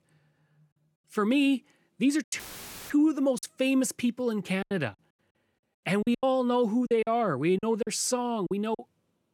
For me, these are two of the most famous people in Canada. And we all know who they are. We know their song. We know